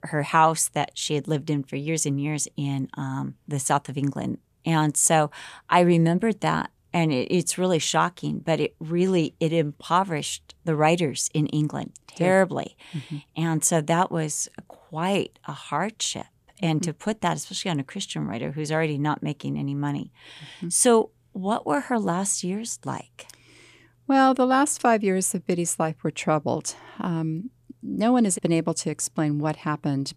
her house that she had lived in for years and years in um, the south of England and so i remembered that and it, it's really shocking but it really it impoverished the writers in england terribly mm-hmm. and so that was quite a hardship and mm-hmm. to put that especially on a christian writer who's already not making any money mm-hmm. so what were her last years like well the last five years of biddy's life were troubled um, no one has been able to explain what happened,